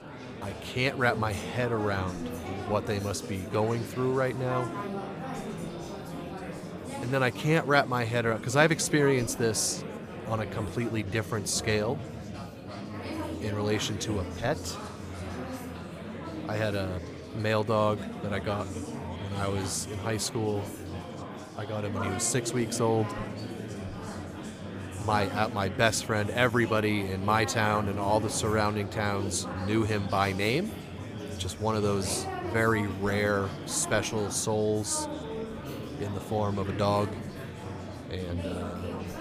I can't wrap my head around what they must be going through right now. And then I can't wrap my head around, because I've experienced this on a completely different scale in relation to a pet. I had a male dog that I got when I was in high school, I got him when he was six weeks old my at uh, my best friend, everybody in my town and all the surrounding towns knew him by name, just one of those very rare special souls in the form of a dog and